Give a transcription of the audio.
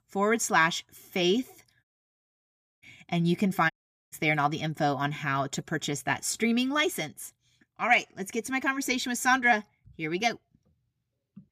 forward slash faith and you can find links there and all the info on how to purchase that streaming license. All right, let's get to my conversation with Sandra. Here we go.